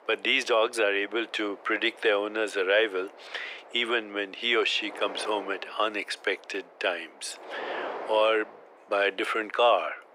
But these dogs are able to predict their owner's arrival even when he or she comes home at unexpected times, or by a different car,